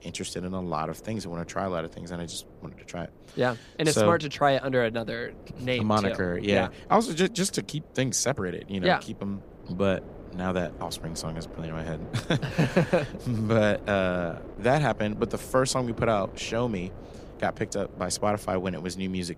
interested in a lot of things, and want to try a lot of things, and I just wanted to try it. Yeah, and so, it's smart to try it under another name, a moniker. Too. Yeah. yeah, also just just to keep things separated, you know, yeah. keep them, but now that offspring song is playing in my head but uh that happened but the first song we put out show me got picked up by spotify when it was new